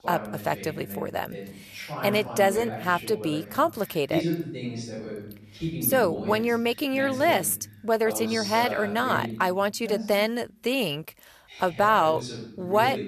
up effectively for them. And it doesn't have to be complicated. So, when you're making your list, whether it's in your head or not, I want you to then think about what